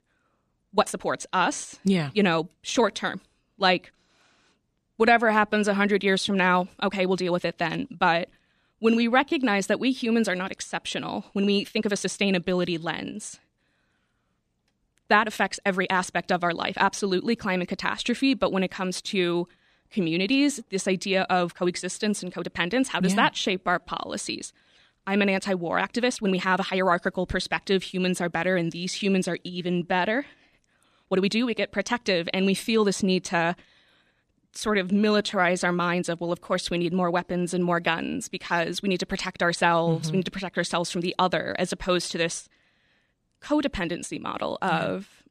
what supports us, yeah. you know, short term like whatever happens 100 years from now okay we'll deal with it then but when we recognize that we humans are not exceptional when we think of a sustainability lens that affects every aspect of our life absolutely climate catastrophe but when it comes to communities this idea of coexistence and codependence how does yeah. that shape our policies i'm an anti-war activist when we have a hierarchical perspective humans are better and these humans are even better what do we do we get protective and we feel this need to Sort of militarize our minds of well, of course we need more weapons and more guns because we need to protect ourselves. Mm-hmm. We need to protect ourselves from the other, as opposed to this codependency model of,